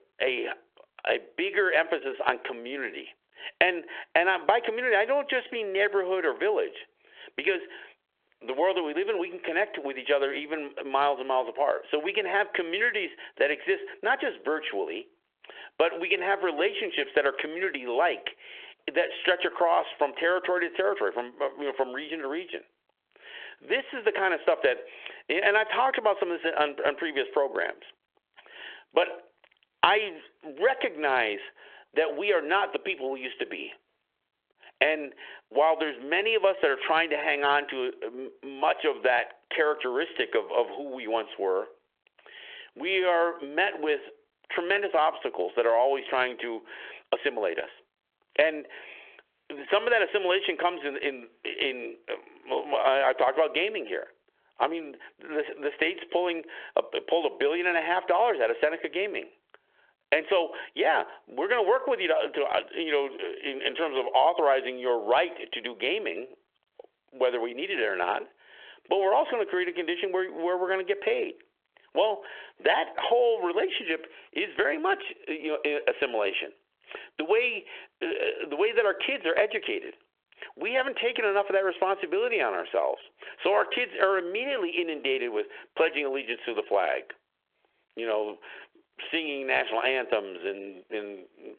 a, a bigger emphasis on community. And, and I, by community, I don't just mean neighborhood or village, because the world that we live in, we can connect with each other even miles and miles apart. So we can have communities that exist, not just virtually, but we can have relationships that are community like. That stretch across from territory to territory, from you know from region to region. This is the kind of stuff that, and I've talked about some of this in, on, on previous programs, but I recognize that we are not the people we used to be. And while there's many of us that are trying to hang on to much of that characteristic of, of who we once were, we are met with tremendous obstacles that are always trying to assimilate us. And some of that assimilation comes in. In I've in, well, talked about gaming here. I mean, the, the state's pulling uh, pulled a billion and a half dollars out of Seneca Gaming, and so yeah, we're going to work with you to, to uh, you know in, in terms of authorizing your right to do gaming, whether we needed it or not. But we're also going to create a condition where where we're going to get paid. Well, that whole relationship is very much you know, assimilation. The way the way that our kids are educated we haven't taken enough of that responsibility on ourselves so our kids are immediately inundated with pledging allegiance to the flag you know singing national anthems and and